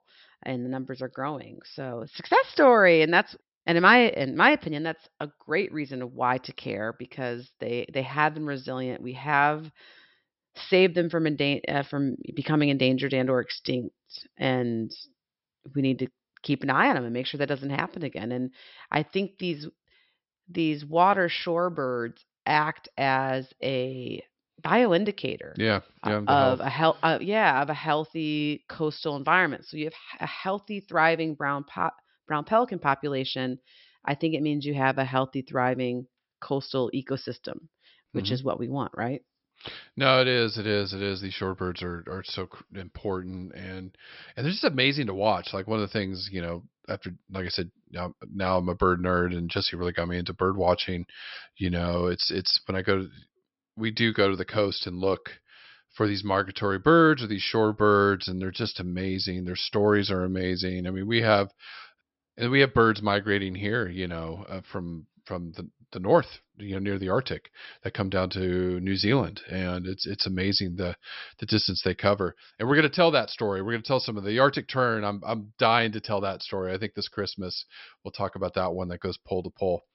and the numbers are growing. So success story, and that's and in my in my opinion, that's a great reason why to care because they they have been resilient. We have saved them from indan- uh, from becoming endangered and or extinct, and we need to keep an eye on them and make sure that doesn't happen again. And I think these these water shorebirds act as a Bioindicator, yeah, yeah of a health, uh, yeah, of a healthy coastal environment. So you have a healthy, thriving brown po- brown pelican population. I think it means you have a healthy, thriving coastal ecosystem, which mm-hmm. is what we want, right? No, it is, it is, it is. These shorebirds are are so important, and and they're just amazing to watch. Like one of the things, you know, after like I said, now, now I'm a bird nerd, and Jesse really got me into bird watching. You know, it's it's when I go. to we do go to the coast and look for these migratory birds or these shorebirds, and they're just amazing. Their stories are amazing. I mean, we have and we have birds migrating here, you know, uh, from from the the north, you know, near the Arctic, that come down to New Zealand, and it's it's amazing the the distance they cover. And we're going to tell that story. We're going to tell some of the Arctic turn. I'm I'm dying to tell that story. I think this Christmas we'll talk about that one that goes pole to pole.